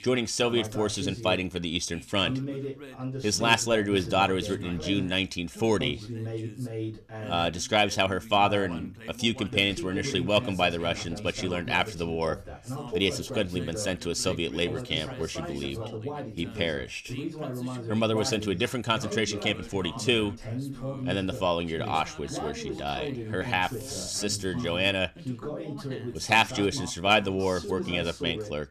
joining soviet forces and fighting for the eastern front his last letter to his daughter was written in june 1940 uh, describes how her father and a few companions were initially welcomed by the russians but she learned after the war that he had subsequently been sent to a soviet labor camp where she believed he perished her mother was sent to a different concentration camp in 42 and then the following year to Auschwitz, where she died. Her half sister Joanna was half Jewish and survived the war, working as a bank